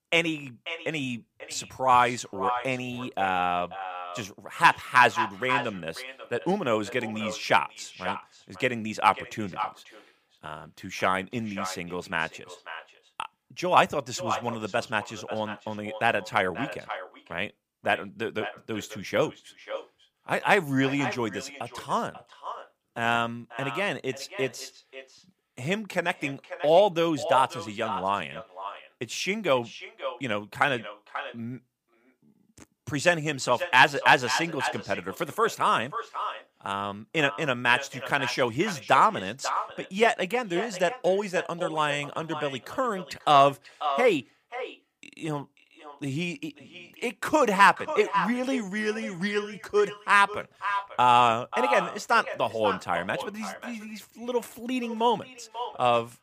any any surprise or any uh, just haphazard randomness that Umino is getting these shots, right? Is getting these opportunities um, to shine in these singles matches. Uh, Joe, I thought this was one of the best matches on on the, that entire weekend, right? That the, the, those two shows. I, I really enjoyed this a ton, um, and again, it's it's him connecting all those dots as a young lion. It's Shingo, you know, kind of m- presenting himself as a, as a singles competitor for the first time um, in a, in a match to kind of show his dominance. But yet again, there is that always that underlying underbelly current of hey, you know, he. he it could happen. It really, really, really could happen. Uh, and again, it's not the whole entire match, but these these, these little fleeting moments of,